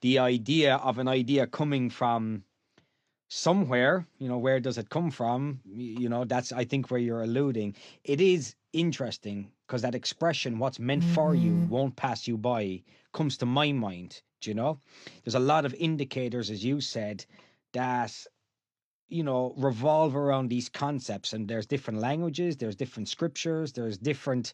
the idea of an idea coming from somewhere, you know, where does it come from? You know, that's, I think, where you're alluding. It is interesting that expression, what's meant for you, won't pass you by, comes to my mind. Do you know? There's a lot of indicators, as you said, that, you know, revolve around these concepts. And there's different languages, there's different scriptures, there's different